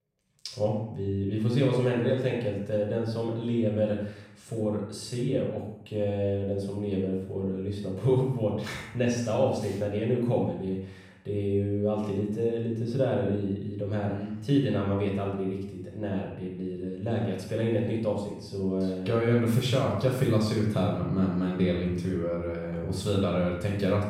ja, vi, vi får se vad som händer helt enkelt. Den som lever får se. Och och den som lever får lyssna på vårt nästa avsnitt när det nu kommer. Det, det är ju alltid lite, lite sådär i, i de här mm. tiderna. Man vet aldrig riktigt när det blir läge att spela in ett nytt avsnitt. Så, Ska ju ändå försöka fylla sig ut här med, med, med en del intervjuer och så vidare. Jag tänker